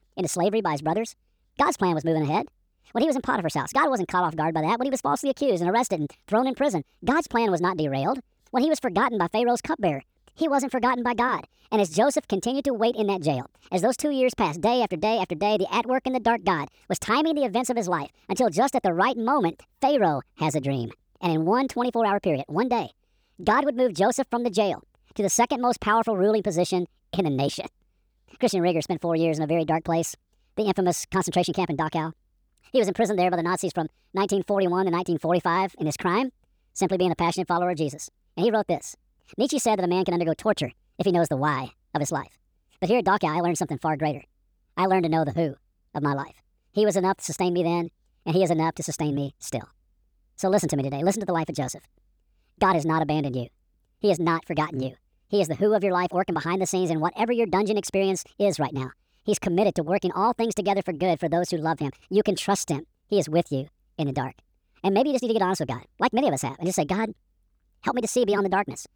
into slavery by his brothers, God's plan was moving ahead. When he was in Potiphar's house, God wasn't caught off guard by that. When he was falsely accused and arrested and thrown in prison, God's plan was not derailed. When he was forgotten by Pharaoh's cupbearer, he wasn't forgotten by God. And as Joseph continued to wait in that jail, as those two years passed, day after day after day, the at work in the dark God was timing the events of his life until just at the right moment, Pharaoh has a dream. And in one 24 hour period, one day, God would move Joseph from the jail to the second most powerful ruling position. In the nation. Christian Rieger spent four years in a very dark place, the infamous concentration camp in Dachau. He was imprisoned there by the Nazis from 1941 to 1945 in his crime, simply being a passionate follower of Jesus. And he wrote this Nietzsche said that a man can undergo torture if he knows the why of his life. But here at Dachau, I learned something far greater. I learned to know the who of my life. He was enough to sustain me then, and he is enough to sustain me still. So listen to me today. Listen to the life of Joseph. God has not abandoned you. He has not forgotten you. He is the who of your life, working behind the scenes in whatever your dungeon experience is right now. He's committed to working all things together for good for those who love him. You can trust him. He is with you in the dark. And maybe you just need to get honest with God. Like many of us have, and just say, God, help me to see beyond the darkness.